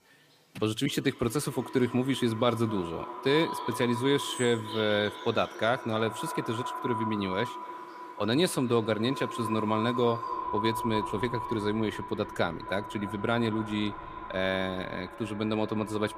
bo rzeczywiście tych procesów, o których mówisz jest bardzo dużo. Ty specjalizujesz się w, w podatkach, no ale wszystkie te rzeczy, które wymieniłeś, one nie są do ogarnięcia przez normalnego powiedzmy człowieka, który zajmuje się podatkami, tak? czyli wybranie ludzi, E, e, którzy będą automatyzować